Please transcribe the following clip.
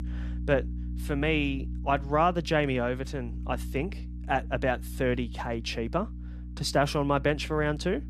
But for me, I'd rather Jamie Overton. I think at about 30k cheaper to stash on my bench for round two.